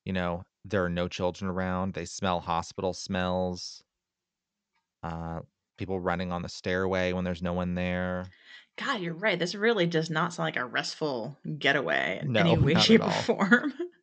you know, there are no children around. They smell hospital smells, uh, people running on the stairway when there's no one there. God, you're right. This really does not sound like a restful getaway in no, any way, shape, or form.